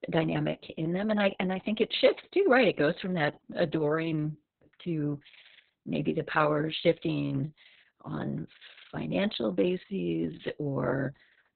dynamic in them and i and i think it shifts too right it goes from that adoring to maybe the power shifting on financial bases or